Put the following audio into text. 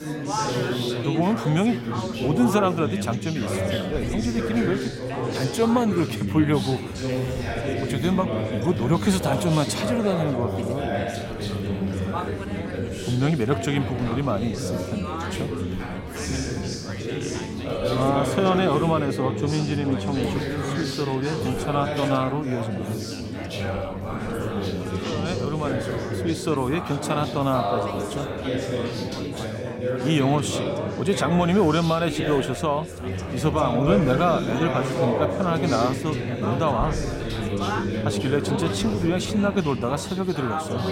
그러고 보면 분명히 모든 사람들한테 장점이 있을 텐데, 형제들끼리는 왜 이렇게 단점만 그렇게 보려고, 어쨌든 막 일부 노력해서 단점만 찾으러 다니는 것 같기도 하고요. 예. 분명히 매력적인 부분들이 많이 있을 텐데, 그쵸? 아, 서연의 여름 안에서 조민지님이청해셨고요 스위스로의 괜찮아 떠나로 이어집니다. 서연의 여름 안에서 스위스로의 괜찮아 떠나까지 들었죠? 이 영호씨, 어제 장모님이 오랜만에 집에 오셔서, 이서방, 오늘은 내가 애들 봐줄 테니까 편안하게 나가서 놀다 와. 하시길래 진짜 친구들이랑 신나게 놀다가 새벽에 들어갔어요.